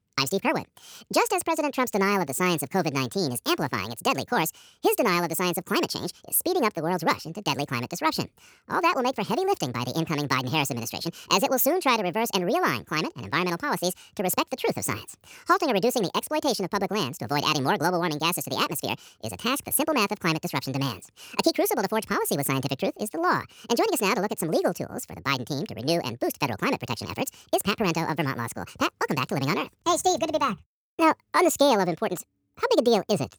I'm Steve Kerwood. Just as President Trump's denial of the science of COVID 19 is amplifying its deadly course, his denial of the science of climate change is speeding up the world's rush into deadly climate disruption. All that will make for heavy lifting by the incoming Biden Harris administration, as it will soon try to reverse and realign climate and environmental policies to respect the truth of science. Halting or reducing the exploitation of public lands to avoid adding more global warming gases to the atmosphere is a task the simple math of climate disruption demands. A key crucible to forge policy with scientific truth is the law. And joining us now to look at some legal tools for the Biden team to renew and boost federal climate protection efforts is Pat Parento of Vermont Law School. Pat, welcome back to Living on Earth. Hey, Steve, good to be back. Now, on the scale of importance, how big a deal is it,